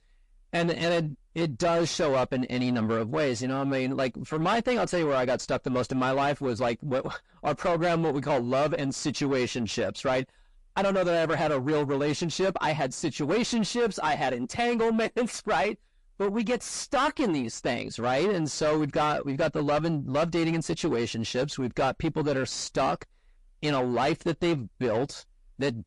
and and it it does show up in any number of ways. You know what I mean? Like for my thing, I'll tell you where I got stuck the most in my life was like what our program, what we call love and situationships, right? I don't know that I ever had a real relationship. I had situationships. I had entanglements, right? But we get stuck in these things, right? And so we've got we've got the love and love dating and situationships. We've got people that are stuck in a life that they've built. That